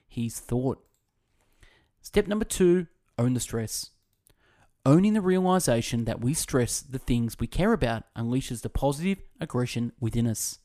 his thought. Step number two, own the stress. Owning the realization that we stress the things we care about unleashes the positive aggression within us.